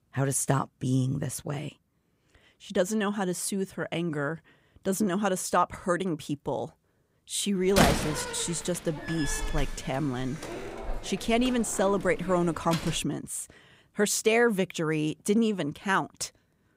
how to stop being this way. She doesn't know how to soothe her anger, doesn't know how to stop hurting people. She realizes she's just a beast like Tamlin. She can't even celebrate her own accomplishments. Her stare victory didn't even count.